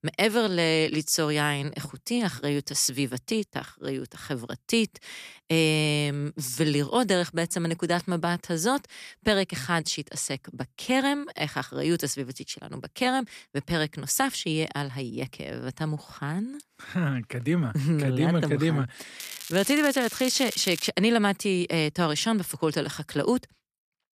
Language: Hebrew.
מעבר לליצור יין איכותי, האחריות הסביבתית, האחריות החברתית, ולראות דרך בעצם הנקודת מבט הזאת, פרק אחד שהתעסק בכרם, איך האחריות הסביבתית שלנו בכרם. ופרק נוסף שיהיה על היקב. אתה מוכן? קדימה, קדימה, קדימה. ורציתי בעצם להתחיל שכשאני למדתי תואר ראשון בפקולטה לחקלאות,